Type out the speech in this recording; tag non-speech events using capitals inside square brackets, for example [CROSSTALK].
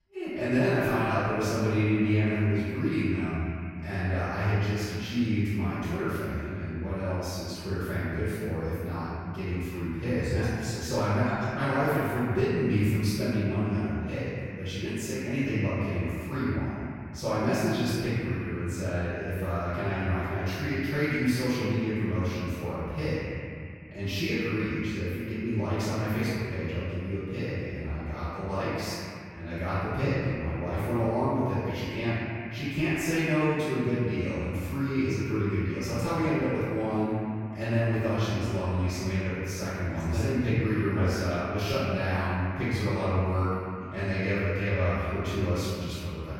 And then I found out there was somebody in Indiana who was breeding them and uh, i had just achieved my twitter fame and what else is twitter fame good for if not getting free pigs [LAUGHS] so i met my wife had forbidden me from spending money on a pig but she didn't say anything about getting a free one so i messaged this pig breeder and said if uh, can i you know i can i tra- trade you social media promotion for a pig and she agreed she said if you can get me likes on my facebook page i'll give you a pig and i got the likes and i got the pig and my wife went along with it because she can't she can't say no to a good deal, and free is a pretty good deal. So that's how we ended up with one. And then we thought she was lonely, so we ended up with the second one. The same pig breeder was uh, was shutting down. Pigs are a lot of work, and they gave gave uh, her to us for just for her